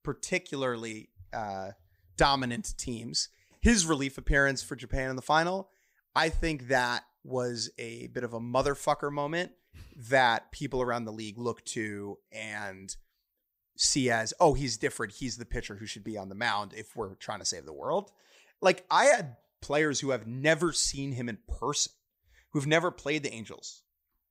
particularly uh, Dominant teams, his relief appearance for Japan in the final. I think that was a bit of a motherfucker moment that people around the league look to and see as, oh, he's different. He's the pitcher who should be on the mound if we're trying to save the world. Like I had players who have never seen him in person, who've never played the Angels,